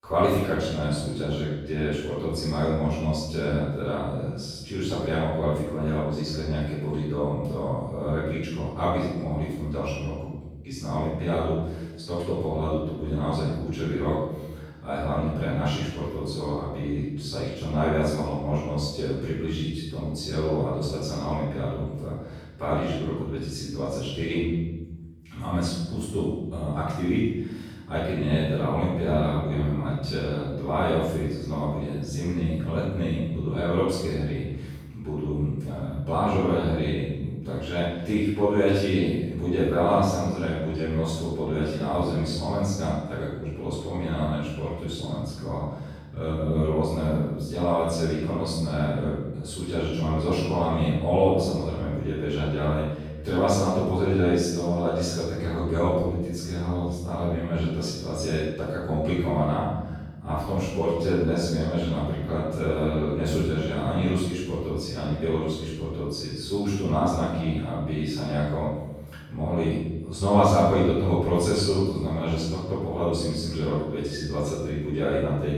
kvalifikačné súťaže, kde športovci majú možnosť teda, či už sa priamo kvalifikovať alebo získať nejaké body do, do rebríčko, aby mohli v tom ďalšom roku ísť na Olympiádu. Z tohto pohľadu to bude naozaj kľúčový rok aj hlavne pre našich športovcov, aby sa ich čo najviac malo možnosť približiť tomu cieľu a dostať sa na Olympiádu v Páriži v roku 2024. Máme spustu aktivít, aj keď nie je teda Olympiáda, budeme mať dva office, znova bude zimný, letný, budú európske hry, budú plážové hry, takže tých podujatí bude veľa, samozrejme bude množstvo podujatí na území Slovenska, tak ako už bolo spomínané, športuj Slovensko, rôzne vzdelávacie výkonnostné súťaže, čo máme so školami, olov samozrejme bude bežať ďalej. Treba sa na to pozrieť aj z toho hľadiska takého geopolitického, stále vieme, že tá situácia je taká komplikovaná, a v tom športe dnes vieme, že napríklad e, nesúťažia ani ruskí športovci, ani bieloruskí športovci. Sú už tu náznaky, aby sa nejako mohli znova zapojiť do toho procesu. To znamená, že z tohto pohľadu si myslím, že rok 2023 bude aj na tej